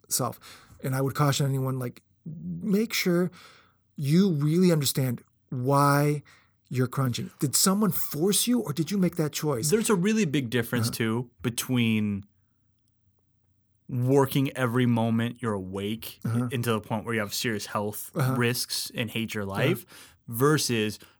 and I would caution anyone like make sure you really understand why. You're crunching. Did someone force you or did you make that choice? There's a really big difference, uh-huh. too, between working every moment you're awake uh-huh. into the point where you have serious health uh-huh. risks and hate your life uh-huh. versus